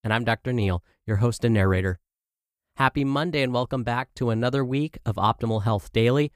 and I'm Dr. Neil, your host and narrator. Happy Monday, and welcome back to another week of Optimal Health Daily.